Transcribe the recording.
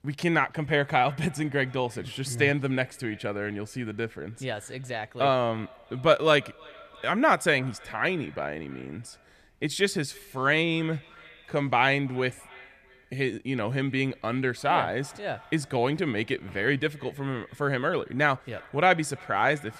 We cannot compare Kyle Pitts and Greg Dulcich. Just stand them next to each other and you'll see the difference. Yes, exactly. Um, but, like, I'm not saying he's tiny by any means. It's just his frame combined with, his, you know, him being undersized yeah. Yeah. is going to make it very difficult for him, for him earlier. Now, yep. would I be surprised if...